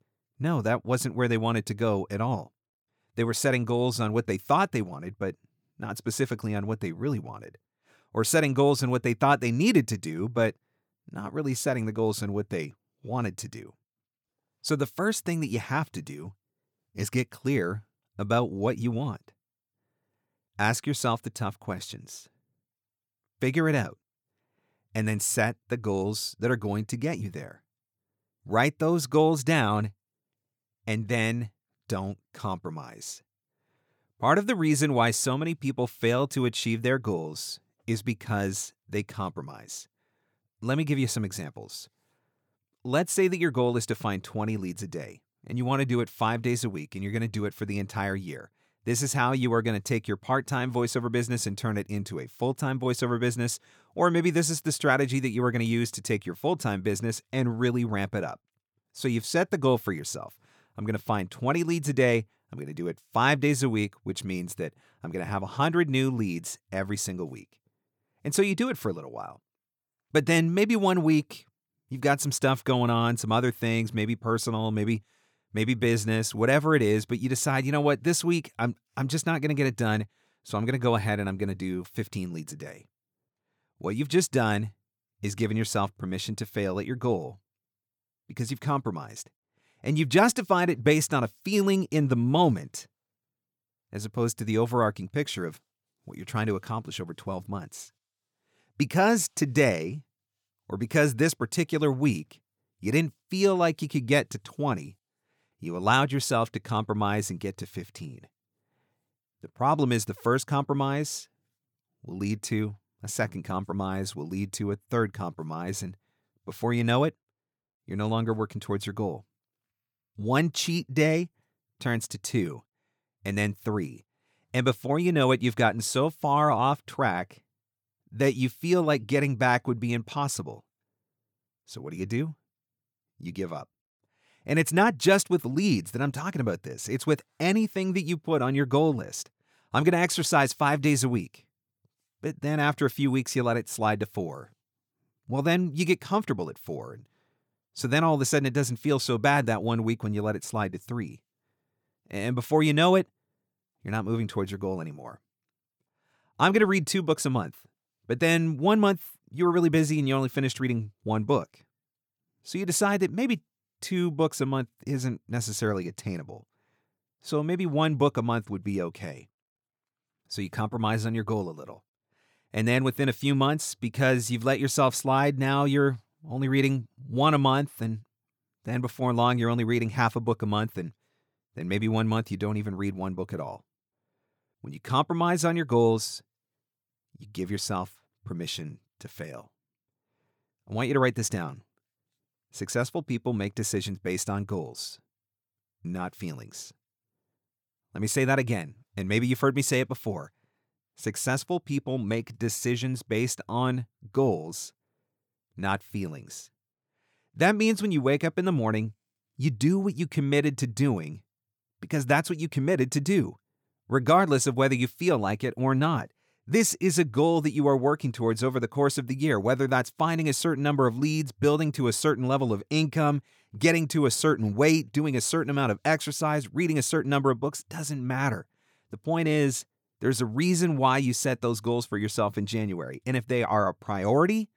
no, that wasn't where they wanted to go at all. They were setting goals on what they thought they wanted, but not specifically on what they really wanted, or setting goals on what they thought they needed to do, but not really setting the goals on what they wanted to do. So, the first thing that you have to do is get clear about what you want. Ask yourself the tough questions, figure it out, and then set the goals that are going to get you there. Write those goals down, and then don't compromise. Part of the reason why so many people fail to achieve their goals is because they compromise. Let me give you some examples. Let's say that your goal is to find 20 leads a day and you want to do it five days a week and you're going to do it for the entire year. This is how you are going to take your part time voiceover business and turn it into a full time voiceover business. Or maybe this is the strategy that you are going to use to take your full time business and really ramp it up. So you've set the goal for yourself I'm going to find 20 leads a day. I'm going to do it five days a week, which means that I'm going to have 100 new leads every single week. And so you do it for a little while. But then maybe one week, You've got some stuff going on, some other things, maybe personal, maybe maybe business, whatever it is, but you decide, you know what, this week, I'm, I'm just not going to get it done, so I'm going to go ahead and I'm going to do 15 leads a day. What you've just done is given yourself permission to fail at your goal, because you've compromised, and you've justified it based on a feeling in the moment, as opposed to the overarching picture of what you're trying to accomplish over 12 months. Because today, or because this particular week you didn't feel like you could get to 20, you allowed yourself to compromise and get to 15. The problem is the first compromise will lead to a second compromise, will lead to a third compromise, and before you know it, you're no longer working towards your goal. One cheat day turns to two, and then three, and before you know it, you've gotten so far off track. That you feel like getting back would be impossible. So, what do you do? You give up. And it's not just with leads that I'm talking about this, it's with anything that you put on your goal list. I'm going to exercise five days a week. But then, after a few weeks, you let it slide to four. Well, then you get comfortable at four. And so, then all of a sudden, it doesn't feel so bad that one week when you let it slide to three. And before you know it, you're not moving towards your goal anymore. I'm going to read two books a month. But then one month you were really busy and you only finished reading one book. So you decide that maybe two books a month isn't necessarily attainable. So maybe one book a month would be okay. So you compromise on your goal a little. And then within a few months, because you've let yourself slide, now you're only reading one a month. And then before long, you're only reading half a book a month. And then maybe one month you don't even read one book at all. When you compromise on your goals, you give yourself permission to fail. I want you to write this down. Successful people make decisions based on goals, not feelings. Let me say that again, and maybe you've heard me say it before. Successful people make decisions based on goals, not feelings. That means when you wake up in the morning, you do what you committed to doing because that's what you committed to do, regardless of whether you feel like it or not. This is a goal that you are working towards over the course of the year, whether that's finding a certain number of leads, building to a certain level of income, getting to a certain weight, doing a certain amount of exercise, reading a certain number of books, doesn't matter. The point is, there's a reason why you set those goals for yourself in January. And if they are a priority,